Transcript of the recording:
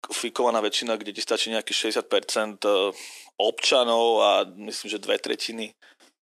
väčšina, kde ti stačí nejaký 60% občanov a myslím, že dve tretiny